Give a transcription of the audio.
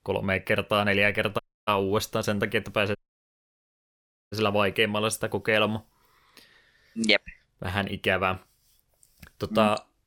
kolme kertaa, neljä kertaa uudestaan sen takia, että pääsen sillä vaikeimmalla sitä kokeilemaan. Yep. Vähän ikävää. Tota,